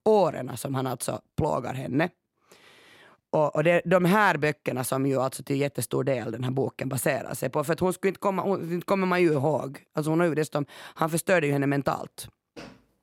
åren som alltså, han alltså plågar henne. Och, och det är de här böckerna som ju alltså till jättestor del den här boken baserar sig på. För att hon skulle inte komma, hon, inte kommer man ju ihåg. Alltså hon har ju desto, han förstörde ju henne mentalt.